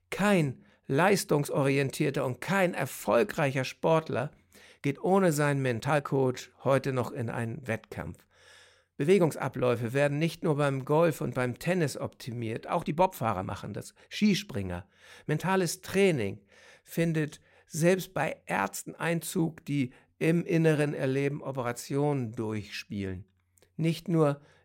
Kein Leistungsorientierter und kein erfolgreicher Sportler geht ohne seinen Mentalcoach heute noch in einen Wettkampf. Bewegungsabläufe werden nicht nur beim Golf und beim Tennis optimiert, auch die Bobfahrer machen das. Skispringer. Mentales Training findet selbst bei Ärzten Einzug, die im Inneren Erleben Operationen durchspielen. Nicht nur